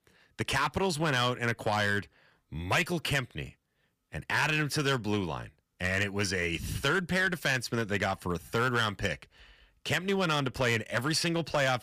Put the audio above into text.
the capitals went out and acquired michael kempney and added him to their blue line and it was a third pair defenseman that they got for a third round pick Kempney went on to play in every single playoff